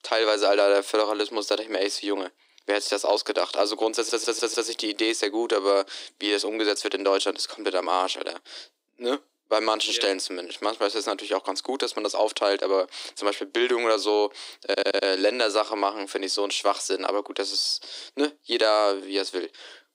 teilweise, Alter, der Föderalismus, da dachte ich mir, ey, so Junge, wer hat sich das ausgedacht? Also grundsätzlich, die Idee ist ja gut, aber wie das umgesetzt wird in Deutschland, ist komplett am Arsch, Alter. Ne? Bei manchen yeah. Stellen zumindest. Manchmal ist es natürlich auch ganz gut, dass man das aufteilt, aber zum Beispiel Bildung oder so, äh, Ländersache machen, finde ich so einen Schwachsinn. Aber gut, das ist, ne? Jeder, wie er es will.